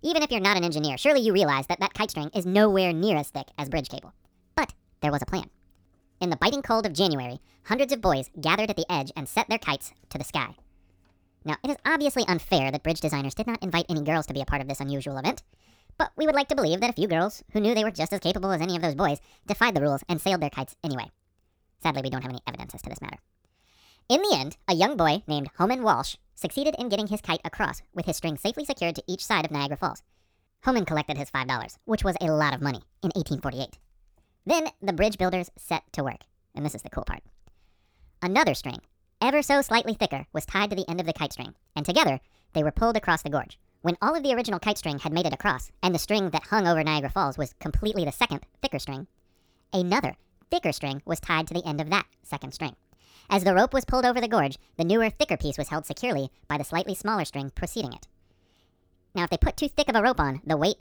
Even if you're not an engineer, surely you realize that that kite string is nowhere near as thick as bridge cable. But there was a plan. In the biting cold of January, hundreds of boys gathered at the edge and set their kites to the sky. Now, it is obviously unfair that bridge designers did not invite any girls to be a part of this unusual event. But we would like to believe that a few girls who knew they were just as capable as any of those boys. Defied the rules and sailed their kites anyway. Sadly, we don't have any evidence as to this matter. In the end, a young boy named Homan Walsh succeeded in getting his kite across with his string safely secured to each side of Niagara Falls. Homan collected his $5, which was a lot of money, in 1848. Then the bridge builders set to work. And this is the cool part. Another string. Ever so slightly thicker was tied to the end of the kite string, and together they were pulled across the gorge. When all of the original kite string had made it across, and the string that hung over Niagara Falls was completely the second, thicker string, another, thicker string was tied to the end of that second string. As the rope was pulled over the gorge, the newer, thicker piece was held securely by the slightly smaller string preceding it. Now, if they put too thick of a rope on, the weight